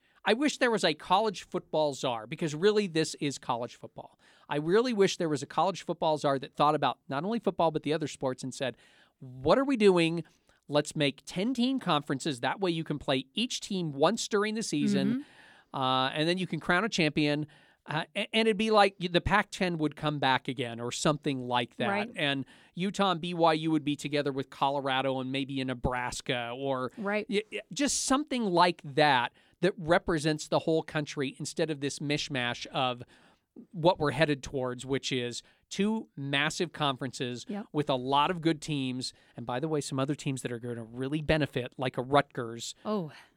I wish there was a college football czar because really this is college football. I really wish there was a college football czar that thought about not only football but the other sports and said, what are we doing? Let's make 10 team conferences. That way you can play each team once during the season mm-hmm. uh, and then you can crown a champion. Uh, and, and it'd be like the Pac-10 would come back again or something like that. Right. And Utah and BYU would be together with Colorado and maybe in Nebraska or right, y- y- just something like that that represents the whole country instead of this mishmash of what we're headed towards which is two massive conferences yep. with a lot of good teams and by the way some other teams that are going to really benefit like a Rutgers oh